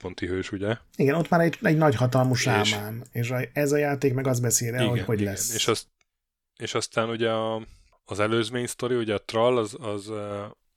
hős, ugye. Igen, ott már egy, egy nagy hatalmas sám. És, sámán, és a, ez a játék meg azt beszél el, hogy igen. lesz. És, azt, és aztán ugye a, az előzmény sztori, ugye a Troll, az, az.